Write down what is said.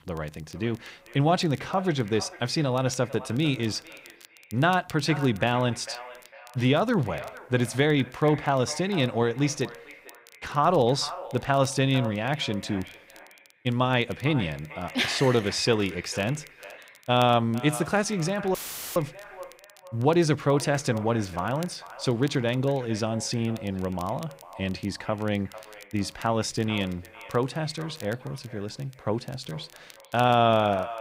the right thing to do in watching the coverage of this i've seen a lot of stuff that to me is not particularly balanced the other way that it's very pro-palestinian or at least it coddles the Palestinian reaction to, in my opinion, a uh, sort of a silly extent um, It's the classic example of what is a protest and what is violence So Richard Engel is on scene in Ramallah and he's covering these Palestinian protesters air quotes if you're listening protesters uh,